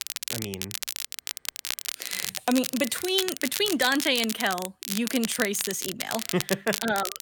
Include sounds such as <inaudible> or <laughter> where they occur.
I mean. I mean, between, between Dante and Kel, you can trace this email. <laughs> um,